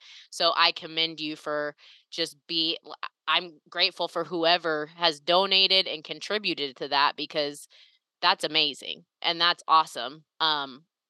so i commend you for just be, I'm grateful for whoever has donated and contributed to that because that's amazing and that's awesome. Um,